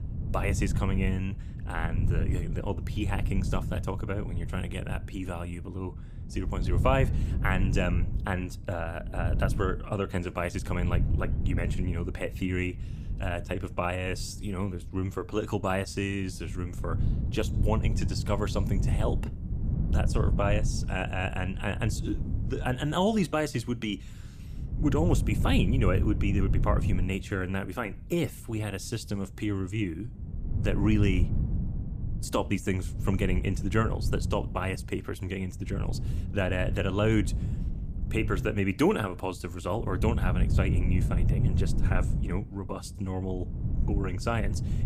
biases coming in, and uh, you know, the, all the p-hacking stuff that I talk about when you're trying to get that p-value below 0.05, and um, and uh, uh, that's where other kinds of biases come in, like like you mentioned, you know, the pet theory uh, type of bias. You know, there's room for political biases. There's room for just wanting to discover something to help that sort of bias, uh, uh, and and and, so th- and and all these biases would be would almost be fine you know it would be they would be part of human nature and that would be fine if we had a system of peer review that really stopped these things from getting into the journals that stopped biased papers from getting into the journals that uh, that allowed papers that maybe don't have a positive result or don't have an exciting new finding and just have you know robust normal boring science